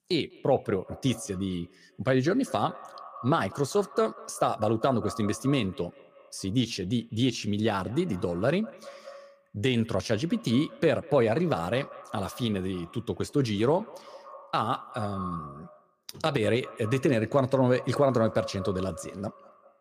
e proprio notizia di un paio di giorni fa, Microsoft sta valutando questo investimento, si dice di 10 miliardi di dollari, dentro a ChatGPT per poi arrivare alla fine di tutto questo giro a... Um, avere, eh, detenere il 49, il 49% dell'azienda,